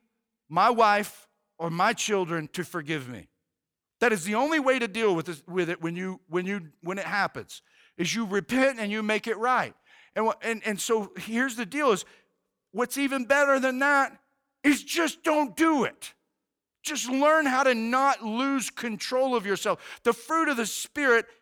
my wife or my children to forgive me that is the only way to deal with, this, with it when, you, when, you, when it happens is you repent and you make it right and, and, and so here's the deal is what's even better than that is just don't do it just learn how to not lose control of yourself the fruit of the spirit